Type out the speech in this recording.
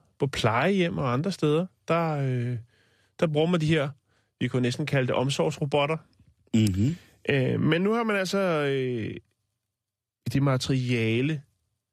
på plejehjem og andre steder. Der, der bruger man de her, vi kunne næsten kalde det omsorgsobotter. Men nu har man altså i de materiale,